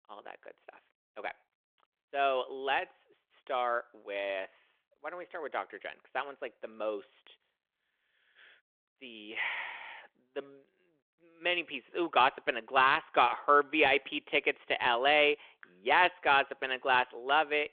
all that good stuff. okay. So let's start with why don't we start with Dr. Jen because that one's like the most the the many pieces ooh gossip in a glass got her VIP tickets to LA. Yes, gossip in a glass love it,